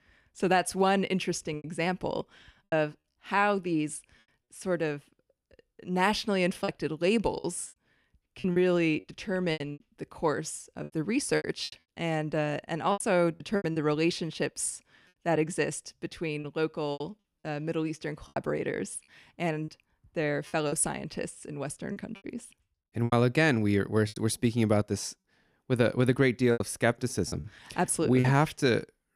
so that's one interesting example of how these sort of nationally inflected labels can really determine the course of the research and uh, and also determine the relationships that exist between local uh, Middle Eastern collaborators and their fellow scientists in Western countries. And while again we are, we're, we're speaking about this. With a with a great deal of skepticism. absolutely. We have to